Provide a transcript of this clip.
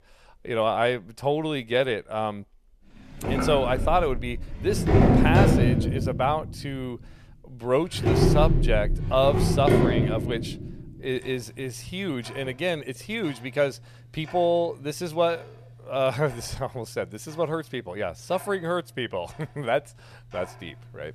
you know, I totally get it. Um, and so I thought it would be this passage is about to. Broach the subject of suffering, of which is, is is huge. And again, it's huge because people, this is what uh, this almost said, this is what hurts people. Yeah, suffering hurts people. that's that's deep,